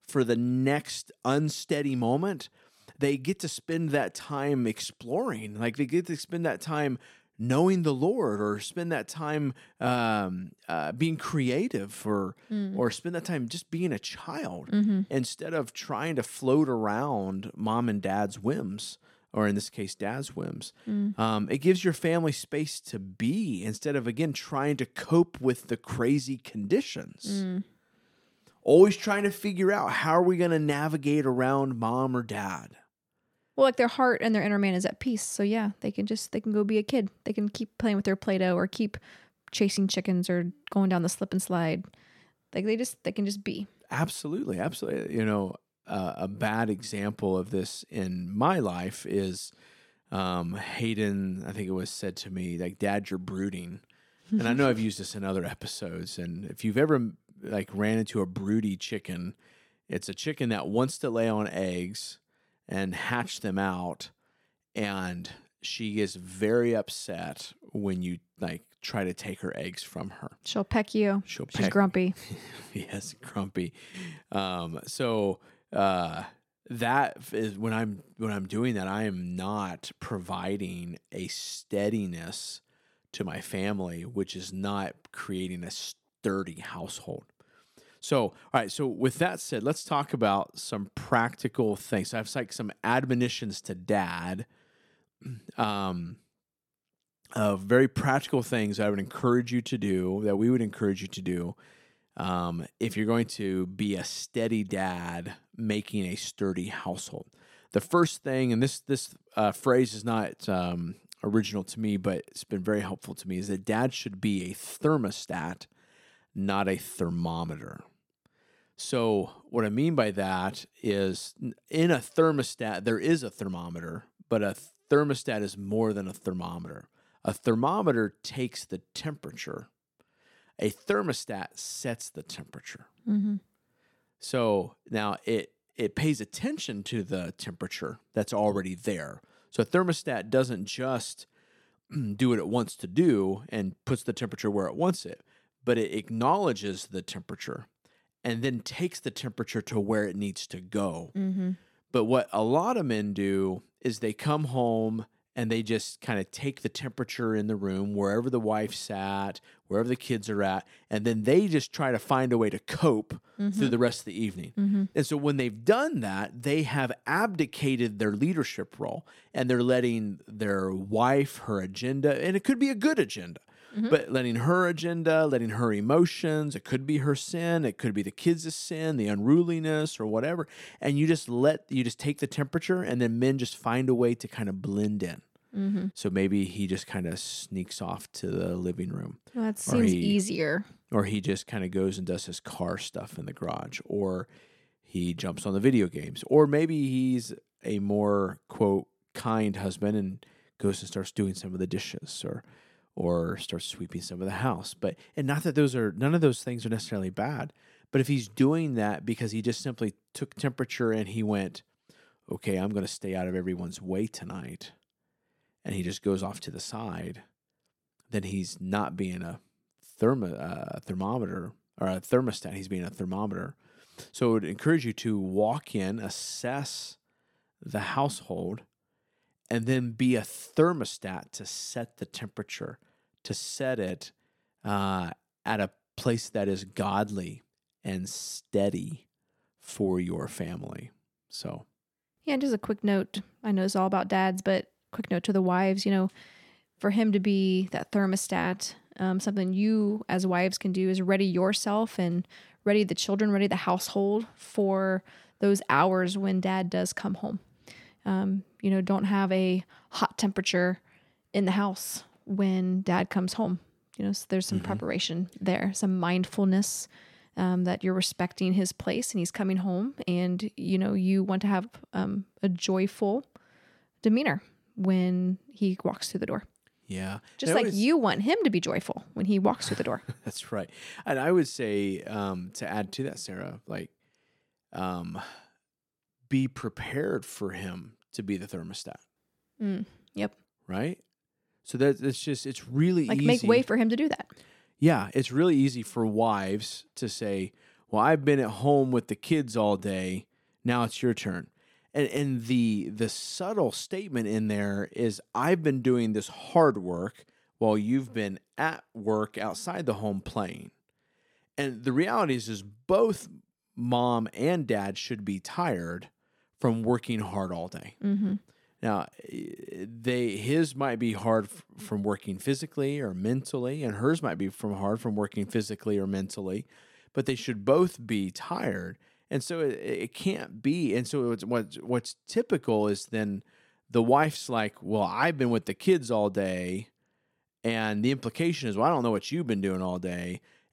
for the next unsteady moment. They get to spend that time exploring, like they get to spend that time knowing the Lord, or spend that time um, uh, being creative, or mm-hmm. or spend that time just being a child mm-hmm. instead of trying to float around mom and dad's whims, or in this case, dad's whims. Mm-hmm. Um, it gives your family space to be instead of again trying to cope with the crazy conditions, mm-hmm. always trying to figure out how are we going to navigate around mom or dad. Well, like their heart and their inner man is at peace. So, yeah, they can just, they can go be a kid. They can keep playing with their Play Doh or keep chasing chickens or going down the slip and slide. Like they just, they can just be. Absolutely. Absolutely. You know, uh, a bad example of this in my life is um, Hayden, I think it was said to me, like, dad, you're brooding. and I know I've used this in other episodes. And if you've ever like ran into a broody chicken, it's a chicken that wants to lay on eggs. And hatch them out, and she is very upset when you like try to take her eggs from her. She'll peck you. She'll She's peck grumpy. yes, grumpy. Um, so, uh, that is when I'm when I'm doing that. I am not providing a steadiness to my family, which is not creating a sturdy household. So all right, so with that said, let's talk about some practical things. So I have like some admonitions to dad of um, uh, very practical things I would encourage you to do that we would encourage you to do um, if you're going to be a steady dad making a sturdy household. The first thing and this this uh, phrase is not um, original to me, but it's been very helpful to me is that dad should be a thermostat. Not a thermometer. So, what I mean by that is in a thermostat, there is a thermometer, but a th- thermostat is more than a thermometer. A thermometer takes the temperature, a thermostat sets the temperature. Mm-hmm. So, now it, it pays attention to the temperature that's already there. So, a thermostat doesn't just do what it wants to do and puts the temperature where it wants it but it acknowledges the temperature and then takes the temperature to where it needs to go mm-hmm. but what a lot of men do is they come home and they just kind of take the temperature in the room wherever the wife sat wherever the kids are at and then they just try to find a way to cope mm-hmm. through the rest of the evening mm-hmm. and so when they've done that they have abdicated their leadership role and they're letting their wife her agenda and it could be a good agenda Mm-hmm. but letting her agenda letting her emotions it could be her sin it could be the kids' sin the unruliness or whatever and you just let you just take the temperature and then men just find a way to kind of blend in mm-hmm. so maybe he just kind of sneaks off to the living room well, that seems he, easier or he just kind of goes and does his car stuff in the garage or he jumps on the video games or maybe he's a more quote kind husband and goes and starts doing some of the dishes or or start sweeping some of the house. But, and not that those are, none of those things are necessarily bad. But if he's doing that because he just simply took temperature and he went, okay, I'm gonna stay out of everyone's way tonight. And he just goes off to the side, then he's not being a, thermo, a thermometer or a thermostat. He's being a thermometer. So I would encourage you to walk in, assess the household, and then be a thermostat to set the temperature. To set it uh, at a place that is godly and steady for your family. So, yeah, and just a quick note I know it's all about dads, but quick note to the wives you know, for him to be that thermostat, um, something you as wives can do is ready yourself and ready the children, ready the household for those hours when dad does come home. Um, you know, don't have a hot temperature in the house. When dad comes home, you know, so there's some mm-hmm. preparation there, some mindfulness um, that you're respecting his place, and he's coming home, and you know, you want to have um, a joyful demeanor when he walks through the door. Yeah, just that like was... you want him to be joyful when he walks through the door. That's right, and I would say um, to add to that, Sarah, like, um, be prepared for him to be the thermostat. Mm. Yep. Right. So it's just, it's really like easy. Like, make way for him to do that. Yeah, it's really easy for wives to say, well, I've been at home with the kids all day, now it's your turn. And, and the the subtle statement in there is, I've been doing this hard work while you've been at work outside the home playing. And the reality is, is both mom and dad should be tired from working hard all day. Mm-hmm now they, his might be hard from working physically or mentally and hers might be from hard from working physically or mentally but they should both be tired and so it, it can't be and so was, what, what's typical is then the wife's like well i've been with the kids all day and the implication is well i don't know what you've been doing all day